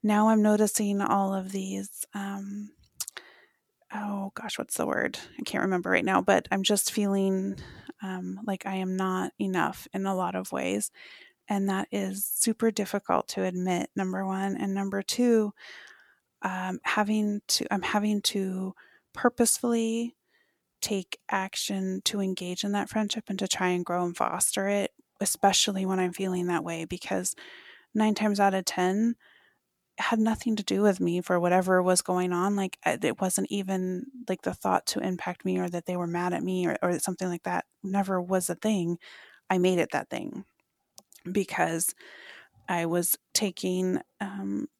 now i'm noticing all of these um, oh gosh what's the word i can't remember right now but i'm just feeling um, like i am not enough in a lot of ways and that is super difficult to admit number one and number two um, having to i'm having to purposefully take action to engage in that friendship and to try and grow and foster it Especially when I'm feeling that way, because nine times out of ten, it had nothing to do with me for whatever was going on. Like it wasn't even like the thought to impact me, or that they were mad at me, or or something like that. Never was a thing. I made it that thing because I was taking um,